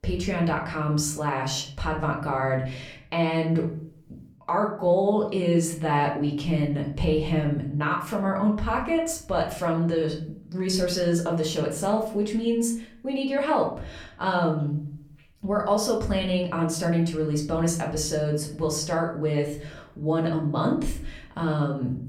patreoncom slash podvantgarde and our goal is that we can pay him not from our own pockets, but from the resources of the show itself. Which means we need your help. Um, we're also planning on starting to release bonus episodes. We'll start with one a month. Um,